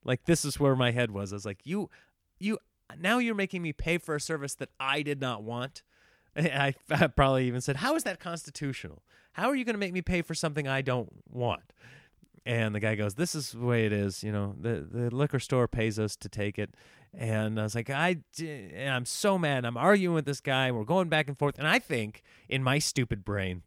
Like this is where my head was. I was like you, you. Now you're making me pay for a service that I did not want i probably even said how is that constitutional how are you going to make me pay for something i don't want and the guy goes this is the way it is you know the, the liquor store pays us to take it and i was like I, i'm so mad i'm arguing with this guy we're going back and forth and i think in my stupid brain